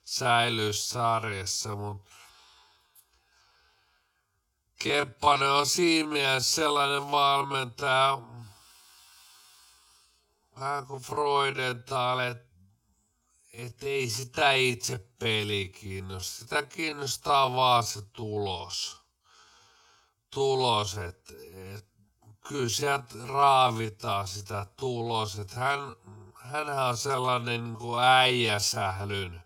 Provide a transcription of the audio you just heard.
säilyä sarjassa, mutta Kemppanen on siinä sellainen valmentaja, vähän kuin että, että, ei sitä itse peli kiinnosta. Sitä kiinnostaa vaan se tulos. tulos että, että, kyllä sieltä raavitaan sitä tulos. Että hän, hänhän on sellainen niin kuin äijäsählyn,